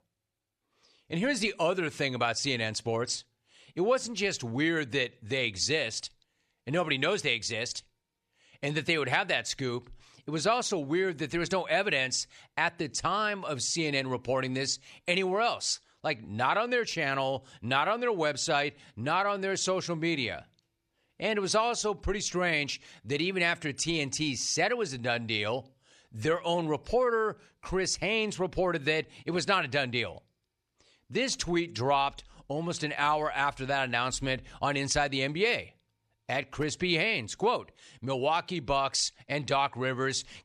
And here's the other thing about CNN Sports it wasn't just weird that they exist and nobody knows they exist and that they would have that scoop. It was also weird that there was no evidence at the time of CNN reporting this anywhere else. Like, not on their channel, not on their website, not on their social media. And it was also pretty strange that even after TNT said it was a done deal, their own reporter, Chris Haynes, reported that it was not a done deal. This tweet dropped almost an hour after that announcement on Inside the NBA. At Crispy Haynes, quote, Milwaukee Bucks and Doc Rivers